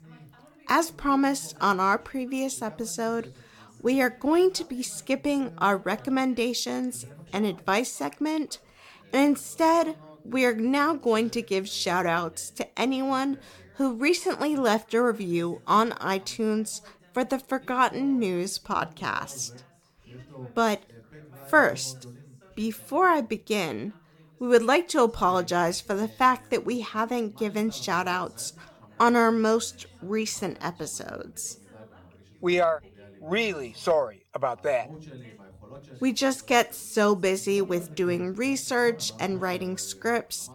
as promised on our previous episode, we are going to be skipping our recommendations and advice segment, and instead we are now going to give shout outs to anyone who recently left a review on iTunes. For the Forgotten News podcast, but first, before I begin, we would like to apologize for the fact that we haven't given shoutouts on our most recent episodes. We are really sorry about that. We just get so busy with doing research and writing scripts